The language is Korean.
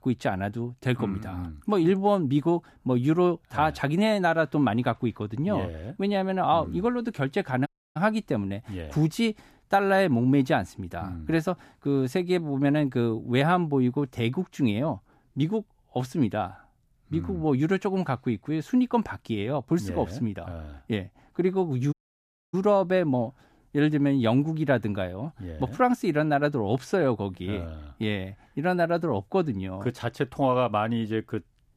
있지 않아도 될 겁니다. 음, 음. 뭐, 일본, 미국, 뭐, 유로, 다 예. 자기네 나라도 많이 갖고 있거든요. 예. 왜냐하면, 아, 음. 이걸로도 결제 가능하기 때문에, 예. 굳이 달러에 목매지 않습니다. 음. 그래서, 그, 세계 보면은, 그, 외환 보이고 대국 중에요. 미국 없습니다. 미국 뭐 유로 조금 갖고 있고요 순위권 바뀌에요 볼 수가 없습니다. 아. 예 그리고 유럽에뭐 예를 들면 영국이라든가요, 뭐 프랑스 이런 나라들 없어요 거기 아. 예 이런 나라들 없거든요. 그 자체 통화가 많이 이제